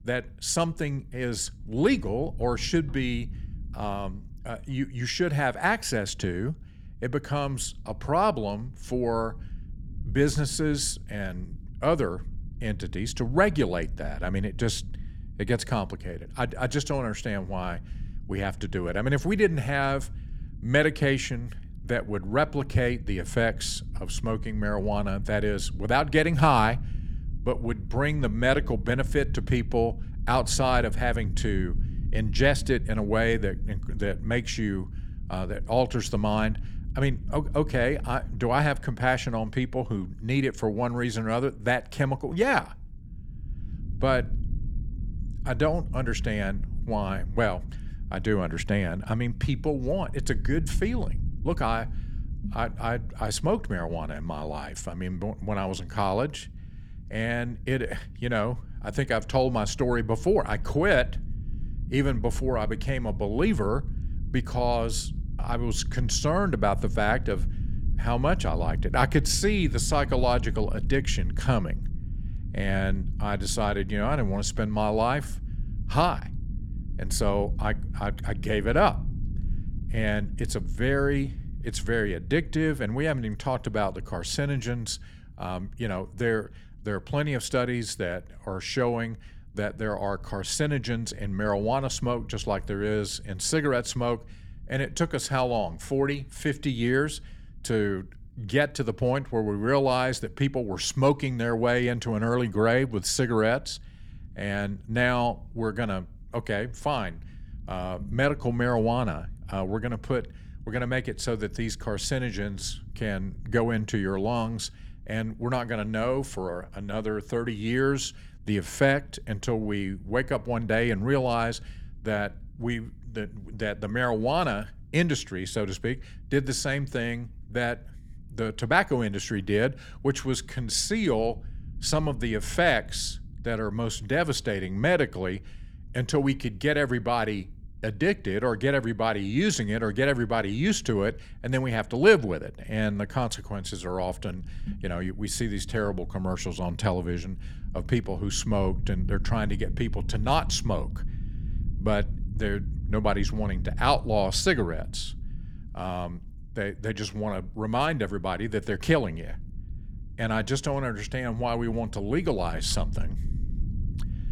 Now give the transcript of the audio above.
that something is legal or should be um, uh, you, you should have access to it becomes a problem for businesses and other entities to regulate that i mean it just it gets complicated i, I just don't understand why we have to do it i mean if we didn't have medication that would replicate the effects of smoking marijuana that is without getting high but would bring the medical benefit to people outside of having to ingest it in a way that, that makes you uh, that alters the mind i mean okay I, do i have compassion on people who need it for one reason or another that chemical yeah but i don't understand why well i do understand i mean people want it's a good feeling Look, I, I, I, I smoked marijuana in my life. I mean, when I was in college. And it, you know, I think I've told my story before. I quit even before I became a believer because I was concerned about the fact of how much I liked it. I could see the psychological addiction coming. And I decided, you know, I didn't want to spend my life high. And so I, I, I gave it up. And it's a very, it's very addictive. And we haven't even talked about the carcinogens. Um, you know, there there are plenty of studies that are showing that there are carcinogens in marijuana smoke, just like there is in cigarette smoke. And it took us how long? 40, 50 years to get to the point where we realized that people were smoking their way into an early grave with cigarettes. And now we're going to, okay, fine. Uh, medical marijuana. Uh, we're gonna put we're gonna make it so that these carcinogens can go into your lungs and we're not going to know for another 30 years the effect until we wake up one day and realize that we that, that the marijuana industry, so to speak, did the same thing that the tobacco industry did, which was conceal some of the effects that are most devastating medically until we could get everybody, Addicted, or get everybody using it, or get everybody used to it, and then we have to live with it. And the consequences are often, you know, we see these terrible commercials on television of people who smoked, and they're trying to get people to not smoke. But they're, nobody's wanting to outlaw cigarettes. Um, they they just want to remind everybody that they're killing you. And I just don't understand why we want to legalize something.